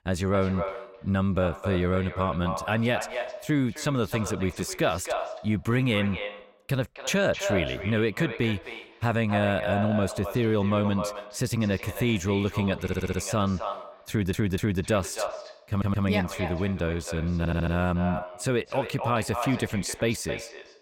as your own number for your own apartment and yet through some of the things that we've discussed you bring in kind of church really you no know, it could be having a, an almost ethereal moment sitting in a cathedral looking at the sun through the dust coming yeah. in through the windows and um, so it occupies a few different spaces